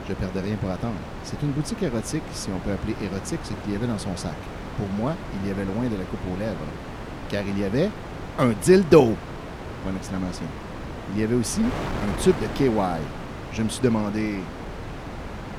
Je perdais rien pour attendre. C'est une boutique érotique, si on peut appeler érotique ce qu'il y avait dans son sac. Pour moi, il y avait loin de la coupe aux lèvres, car il y avait un dildo, pour une exclamation. Il y avait aussi un tube de KY. Je me suis demandé